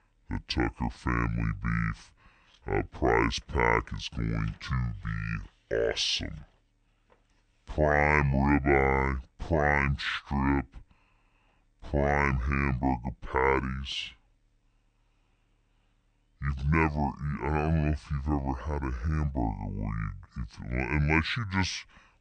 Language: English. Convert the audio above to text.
the Tucker Family Beef uh, prize pack is going to be awesome. Prime ribeye, prime strip, prime hamburger patties. You've never, I don't know if you've ever had a hamburger where you, if, unless you just,